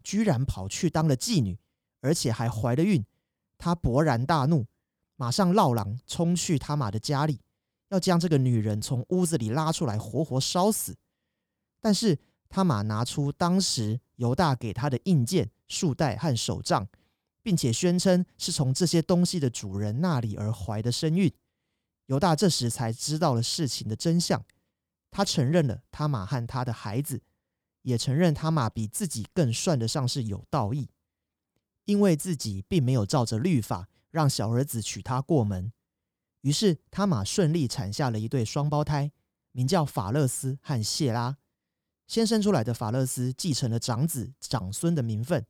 居然跑去当了妓女，而且还怀了孕，他勃然大怒，马上绕狼冲去他马的家里。要将这个女人从屋子里拉出来，活活烧死。但是他玛拿出当时犹大给他的印件、束带和手杖，并且宣称是从这些东西的主人那里而怀的身孕。犹大这时才知道了事情的真相，他承认了他玛和他的孩子，也承认他玛比自己更算得上是有道义，因为自己并没有照着律法让小儿子娶她过门。于是，他马顺利产下了一对双胞胎，名叫法勒斯和谢拉。先生出来的法勒斯继承了长子长孙的名分